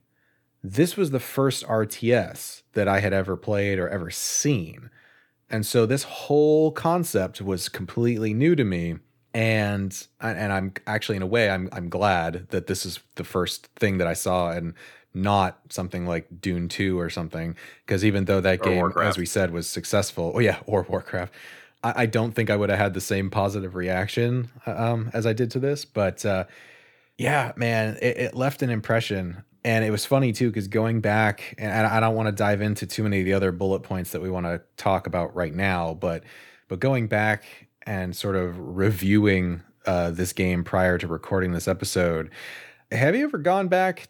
this was the first RTS that I had ever played or ever seen. And so this whole concept was completely new to me. And and I'm actually in a way I'm I'm glad that this is the first thing that I saw and not something like Dune Two or something because even though that game as we said was successful oh yeah or Warcraft I, I don't think I would have had the same positive reaction um, as I did to this but uh, yeah man it, it left an impression and it was funny too because going back and I, I don't want to dive into too many of the other bullet points that we want to talk about right now but but going back. And sort of reviewing uh, this game prior to recording this episode, have you ever gone back